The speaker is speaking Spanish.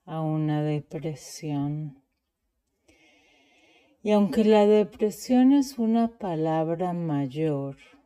a una depresión. Y aunque la depresión es una palabra mayor,